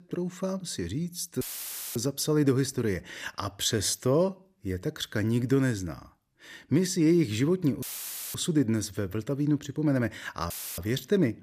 troufám si říct, zapsali do historie. A přesto je takřka nikdo nezná. My si jejich životní osudy dnes ve Vltavínu připomeneme a věřte mi,